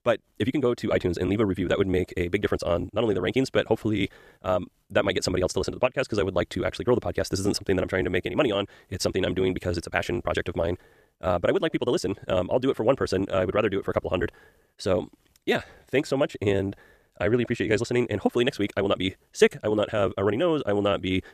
But if you can go to iTunes and leave a review, that would make a big difference on not only the rankings, but hopefully um, that might get somebody else to listen to the podcast because I would like to actually grow the podcast. This isn't something that I'm trying to make any money on, it's something I'm doing because it's a passion project of mine. Uh, but I would like people to listen. Um, I'll do it for one person. I would rather do it for a couple hundred. So, yeah, thanks so much. And I really appreciate you guys listening. And hopefully, next week, I will not be sick. I will not have a runny nose. I will not be